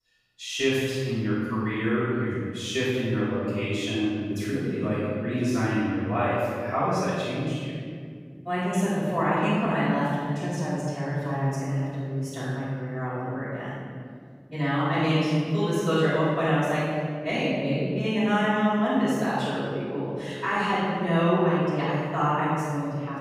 shift in your career, your shift in your location, it's really like redesigning your life. How has that changed you? Like I said before, I think when I left Pinterest, I was terrified I was going to have to restart my career all over again. You know, I mean, full disclosure, at one point I was like, Hey, maybe being a 911 dispatcher would be cool. I had no idea. I thought I was going to